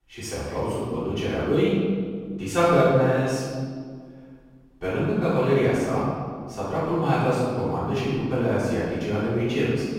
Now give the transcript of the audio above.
și se aflau sub conducerea lui Tisafernes. Pe lângă cavaleria sa, satrapul mai avea sub comandă și trupele asiatice ale lui Cirus.